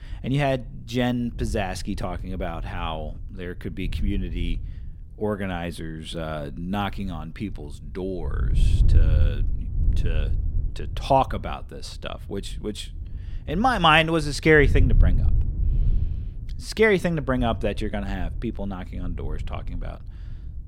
and you had Jen Pazaski talking about how there could be community organizers uh, knocking on people's doors to to to talk about this stuff, which which in my mind was a scary thing to bring up. A scary thing to bring up that you're going to have people knocking on doors talking about